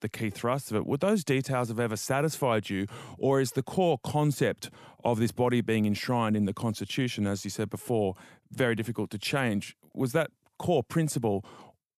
the key thrust of it would those details have ever satisfied you or is the core concept of this body being enshrined in the Constitution as you said before very different? to change was that core principle